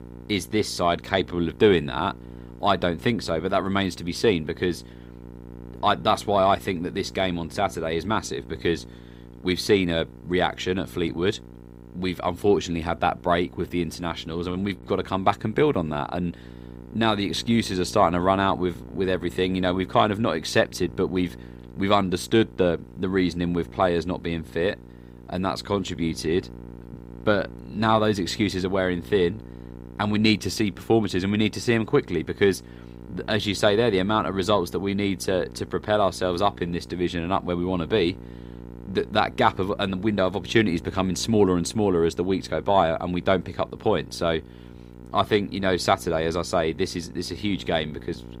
is this side capable of doing that I don't think so but that remains to be seen because I, that's why I think that this game on Saturday is massive because we've seen a reaction at Fleetwood we've unfortunately had that break with the internationals and we've got to come back and build on that and now the excuses are starting to run out with with everything you know we've kind of not accepted but we've we've understood the the reasoning with players not being fit and that's contributed but now those excuses are wearing thin and we need to see performances and we need to see them quickly because as you say there the amount of results that we need to to propel ourselves up in this division and up where we want to be that gap of and the window of opportunity is becoming smaller and smaller as the weeks go by and we don't pick up the point. So I think, you know, Saturday, as I say, this is this is a huge game because